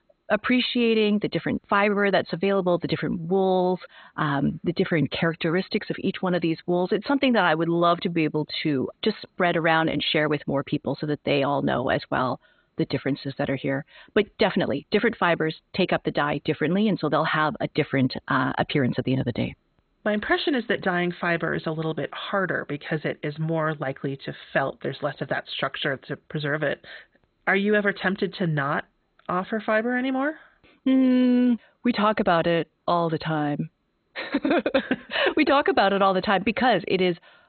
appreciating the different fiber that's available the different wools um, the different characteristics of each one of these wools it's something that i would love to be able to just spread around and share with more people so that they all know as well the differences that are here but definitely different fibers take up the dye differently and so they'll have a different uh, appearance at the end of the day my impression is that dyeing fiber is a little bit harder because it is more likely to felt. There's less of that structure to preserve it. Are you ever tempted to not offer fiber anymore? Mm, we talk about it all the time. we talk about it all the time because it is